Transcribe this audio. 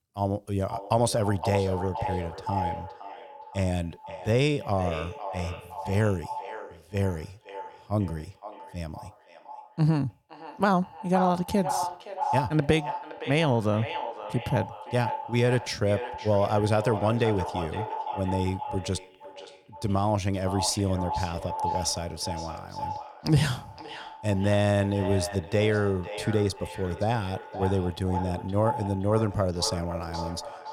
almost, you know, almost every day over a period of time and they are a very very hungry family mm-hmm. well you got a lot of kids yeah and a big male though keep fed yeah we had a trip well, I was out there one day with you when they were just demolishing every seal in their path up the west side of San Juan Island. Yeah, and then it was the day or two days before that where they were doing that in the northern part of the San Juan Islands.